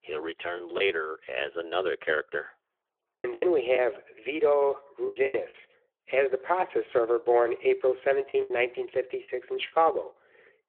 He'll return later as another character. And then we have Vito Rudinis as the process server born April 17, 1956 in Chicago.